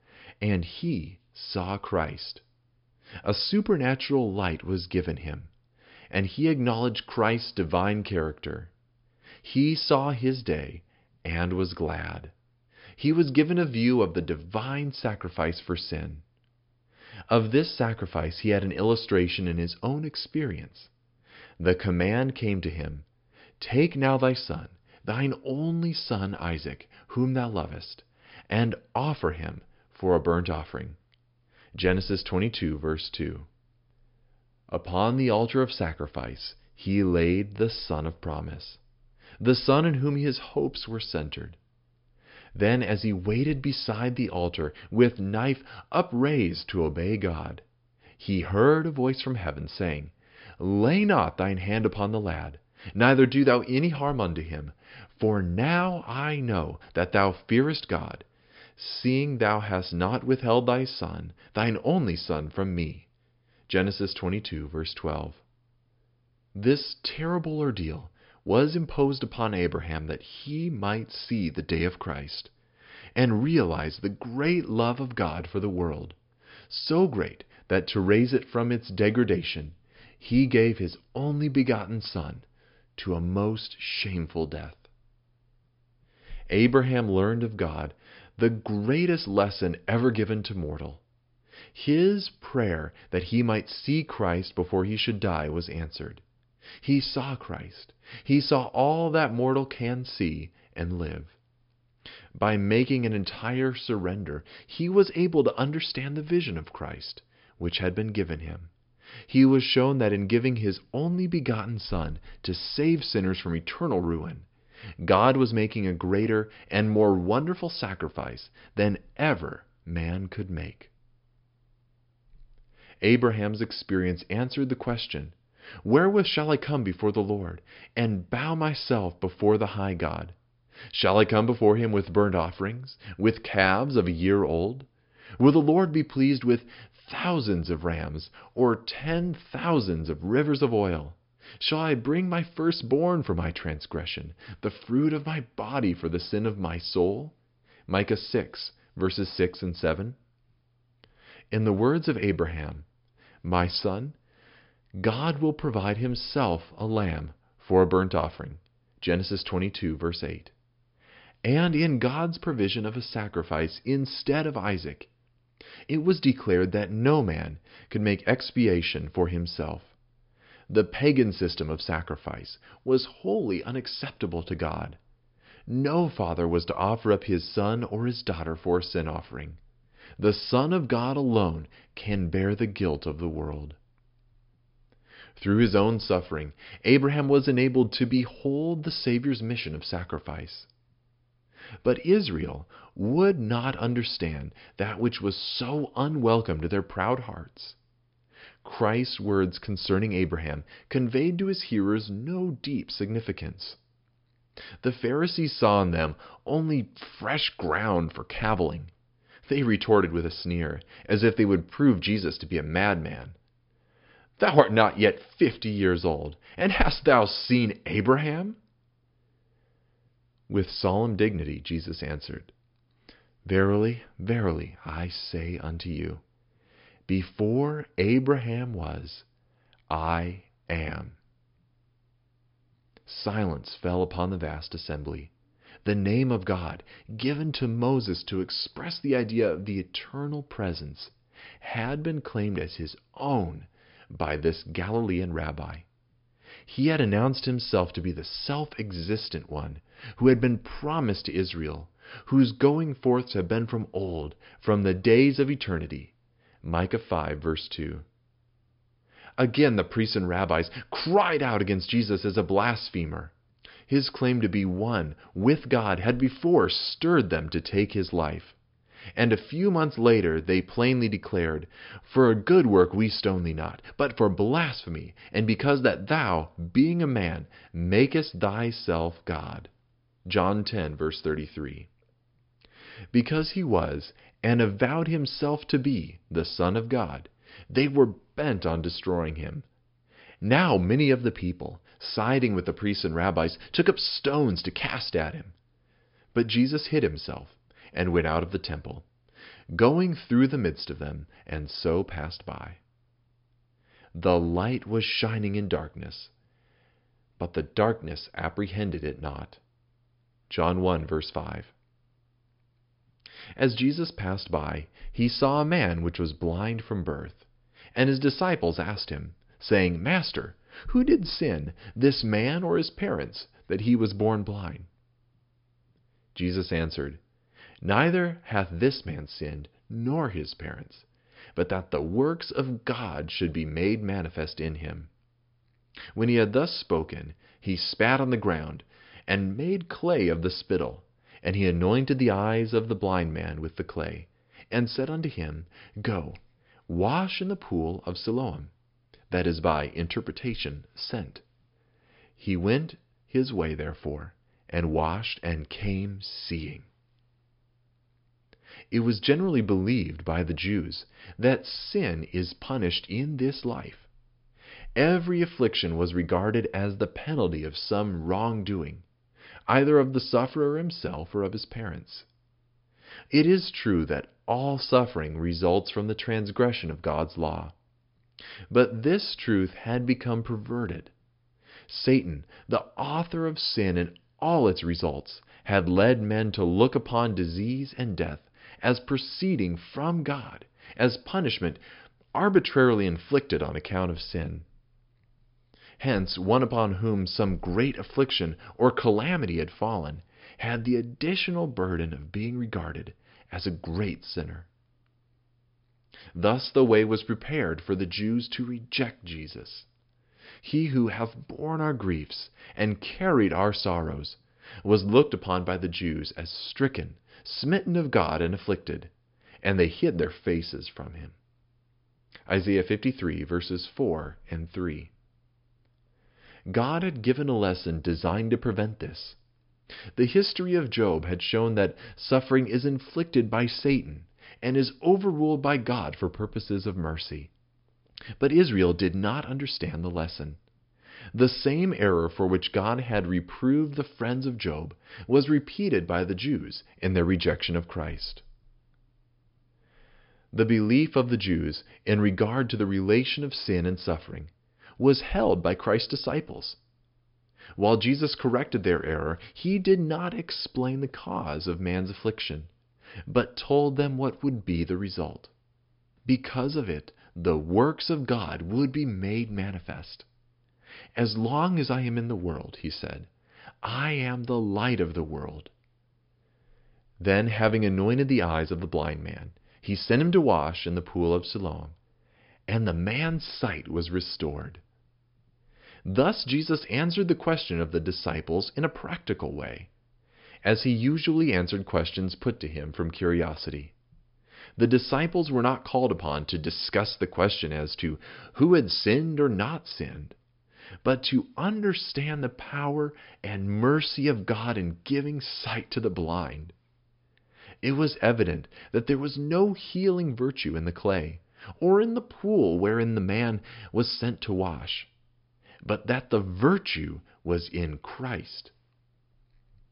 And he saw Christ. A supernatural light was given him. And he acknowledged Christ's divine character. He saw his day and was glad. He was given a view of the divine sacrifice for sin. Of this sacrifice, he had an illustration in his own experience. The command came to him Take now thy son, thine only son, Isaac, whom thou lovest, and offer him for a burnt offering. Genesis 22, verse 2. Upon the altar of sacrifice he laid the Son of Promise, the Son in whom his hopes were centered. Then, as he waited beside the altar, with knife upraised to obey God, he heard a voice from heaven saying, Lay not thine hand upon the lad, neither do thou any harm unto him, for now I know that thou fearest God, seeing thou hast not withheld thy Son, thine only Son, from me. Genesis 22, verse 12. This terrible ordeal was imposed upon Abraham that he might see the day of Christ and realize the great love of God for the world, so great that to raise it from its degradation, he gave his only begotten Son to a most shameful death. Abraham learned of God the greatest lesson ever given to mortal. His prayer that he might see Christ before he should die was answered. He saw Christ. He saw all that mortal can see and live. By making an entire surrender, he was able to understand the vision of Christ which had been given him. He was shown that in giving his only begotten Son to save sinners from eternal ruin, God was making a greater and more wonderful sacrifice than ever man could make. Abraham's experience answered the question Wherewith shall I come before the Lord and bow myself before the high God? Shall I come before him with burnt offerings, with calves of a year old? Will the Lord be pleased with thousands of rams or ten thousands of rivers of oil? Shall I bring my firstborn for my transgression, the fruit of my body for the sin of my soul? Micah 6, verses 6 and 7. In the words of Abraham, my son, God will provide himself a lamb for a burnt offering. Genesis 22, verse 8. And in God's provision of a sacrifice instead of Isaac, it was declared that no man could make expiation for himself. The pagan system of sacrifice was wholly unacceptable to God. No father was to offer up his son or his daughter for a sin offering. The Son of God alone can bear the guilt of the world. Through his own suffering, Abraham was enabled to behold the Saviour's mission of sacrifice. But Israel would not understand that which was so unwelcome to their proud hearts. Christ's words concerning Abraham conveyed to his hearers no deep significance. The Pharisees saw in them only fresh ground for cavilling. They retorted with a sneer, as if they would prove Jesus to be a madman Thou art not yet fifty years old, and hast thou seen Abraham? With solemn dignity Jesus answered, Verily, verily, I say unto you, before Abraham was, I am. Silence fell upon the vast assembly. The name of God, given to Moses to express the idea of the eternal presence, had been claimed as his own by this Galilean rabbi. He had announced himself to be the self existent one who had been promised to Israel, whose going forth had been from old, from the days of eternity. Micah 5, verse 2. Again, the priests and rabbis cried out against Jesus as a blasphemer. His claim to be one with God had before stirred them to take his life. And a few months later they plainly declared, For a good work we stone thee not, but for blasphemy, and because that thou, being a man, makest thyself God. John 10, verse 33. Because he was, and avowed himself to be, the Son of God, they were bent on destroying him. Now many of the people, Siding with the priests and rabbis took up stones to cast at him but Jesus hid himself and went out of the temple going through the midst of them and so passed by The light was shining in darkness but the darkness apprehended it not John 1 verse 5 As Jesus passed by he saw a man which was blind from birth and his disciples asked him saying master who did sin, this man or his parents, that he was born blind? Jesus answered, Neither hath this man sinned, nor his parents, but that the works of God should be made manifest in him. When he had thus spoken, he spat on the ground, and made clay of the spittle, and he anointed the eyes of the blind man with the clay, and said unto him, Go, wash in the pool of Siloam. That is, by interpretation, sent. He went his way, therefore, and washed and came seeing. It was generally believed by the Jews that sin is punished in this life. Every affliction was regarded as the penalty of some wrongdoing, either of the sufferer himself or of his parents. It is true that all suffering results from the transgression of God's law. But this truth had become perverted. Satan, the author of sin and all its results, had led men to look upon disease and death as proceeding from God, as punishment arbitrarily inflicted on account of sin. Hence, one upon whom some great affliction or calamity had fallen had the additional burden of being regarded as a great sinner. Thus the way was prepared for the Jews to reject Jesus. He who hath borne our griefs and carried our sorrows was looked upon by the Jews as stricken, smitten of God, and afflicted, and they hid their faces from him. Isaiah 53 verses 4 and 3 God had given a lesson designed to prevent this. The history of Job had shown that suffering is inflicted by Satan and is overruled by God for purposes of mercy. But Israel did not understand the lesson. The same error for which God had reproved the friends of Job was repeated by the Jews in their rejection of Christ. The belief of the Jews in regard to the relation of sin and suffering was held by Christ's disciples. While Jesus corrected their error, he did not explain the cause of man's affliction. But told them what would be the result. Because of it, the works of God would be made manifest. As long as I am in the world, he said, I am the light of the world. Then having anointed the eyes of the blind man, he sent him to wash in the pool of Siloam, and the man's sight was restored. Thus Jesus answered the question of the disciples in a practical way. As he usually answered questions put to him from curiosity. The disciples were not called upon to discuss the question as to who had sinned or not sinned, but to understand the power and mercy of God in giving sight to the blind. It was evident that there was no healing virtue in the clay or in the pool wherein the man was sent to wash, but that the virtue was in Christ.